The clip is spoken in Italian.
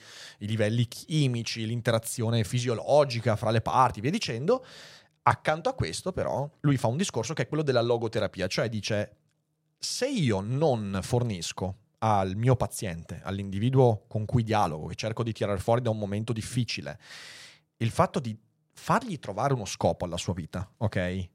i livelli chimici, l'interazione fisiologica fra le parti, via dicendo, accanto a questo però lui fa un discorso che è quello della logoterapia, cioè dice... Se io non fornisco al mio paziente, all'individuo con cui dialogo, che cerco di tirare fuori da un momento difficile, il fatto di fargli trovare uno scopo alla sua vita, okay?